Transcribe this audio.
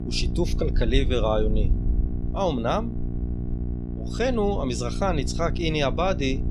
ושיתוף כלכלי ורעיוני. האומנם? אורחנו, המזרחן יצחק איני עבאדי,